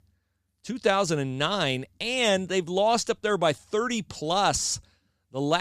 2009, and they've lost up there by 30 plus the